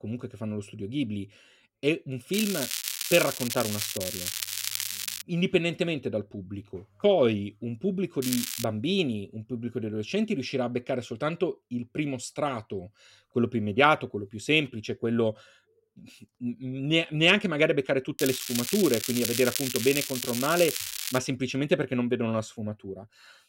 che fanno lo studio Ghibli è un film per raccontare una storia indipendentemente dal pubblico poi un pubblico di bambini un pubblico di adolescenti riuscirà a beccare soltanto il primo strato quello più immediato, quello più semplice quello Neanche magari beccare tutte le sfumature, quindi a vedere appunto bene contro il male, ma semplicemente perché non vedono la sfumatura.